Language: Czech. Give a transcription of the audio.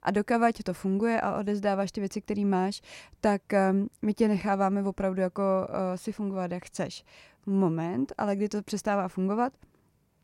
a dokávať. To funguje a odezdáváš ty věci, které máš, tak um, my tě necháváme opravdu jako uh, si fungovat, jak chceš. Moment, ale kdy to přestává fungovat,